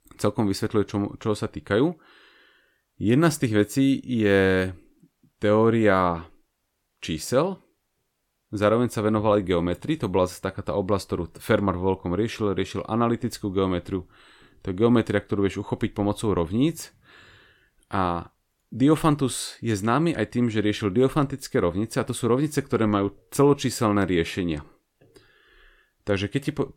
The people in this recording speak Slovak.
celkom vysvetľuje, čo, čo sa týkajú. Jedna z tých vecí je teória čísel. Zároveň sa venoval aj geometrii, to bola zase taká oblasť, ktorú Fermat voľkom veľkom riešil, riešil analytickú geometriu. To je geometria, ktorú vieš uchopiť pomocou rovníc. A Diofantus je známy aj tým, že riešil diofantické rovnice a to sú rovnice, ktoré majú celočíselné riešenia. Takže keď ti po